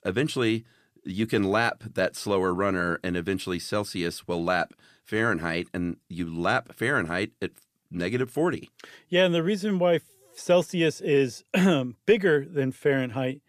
eventually you can lap that slower runner and eventually Celsius will lap Fahrenheit and you lap Fahrenheit at Negative forty. Yeah, and the reason why Celsius is bigger than Fahrenheit